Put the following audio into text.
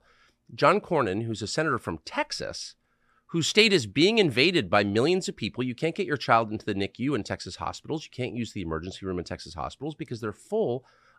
John Cornyn, who's a senator from Texas, whose state is being invaded by millions of people. You can't get your child into the NICU in Texas hospitals. You can't use the emergency room in Texas hospitals because they're full